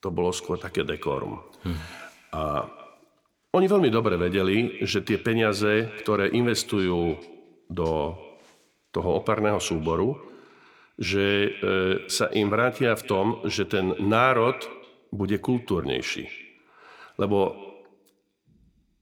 to bolo skôr také dekorum. Hmm. A oni veľmi dobre vedeli, že tie peniaze, ktoré investujú do toho operného súboru, že sa im vrátia v tom, že ten národ bude kultúrnejší. Lebo